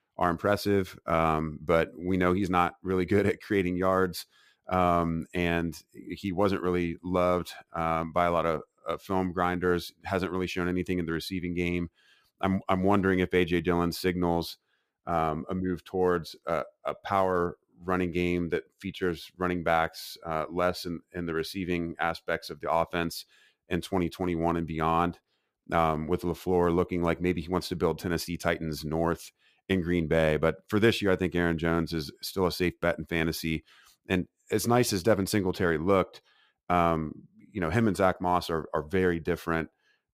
are impressive. Um, but we know he's not really good at creating yards. Um and he wasn't really loved um, by a lot of uh, film grinders. Hasn't really shown anything in the receiving game. I'm I'm wondering if AJ Dillon signals um, a move towards a, a power running game that features running backs uh, less in, in the receiving aspects of the offense in 2021 and beyond. Um, with Lafleur looking like maybe he wants to build Tennessee Titans North in Green Bay, but for this year, I think Aaron Jones is still a safe bet in fantasy and. As nice as Devin Singletary looked, um, you know him and Zach Moss are, are very different